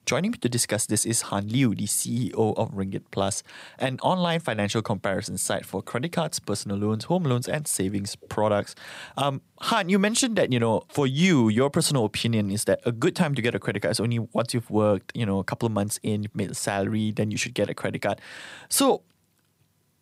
Joining me to discuss this is Han Liu, the CEO of Ringgit Plus, an online financial comparison site for credit cards, personal loans, home loans, and savings products. Um, Han, you mentioned that you know for you, your personal opinion is that a good time to get a credit card is only once you've worked, you know, a couple of months in, you've made a salary, then you should get a credit card. So